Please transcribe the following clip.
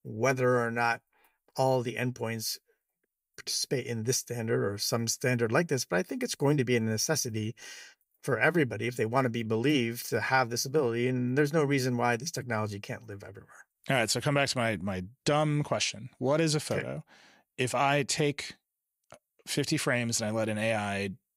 whether or not all the endpoints participate in this standard or some standard like this. But I think it's going to be a necessity for everybody if they want to be believed to have this ability and there's no reason why this technology can't live everywhere. All right, so come back to my my dumb question. What is a photo? Okay. If I take 50 frames and I let an AI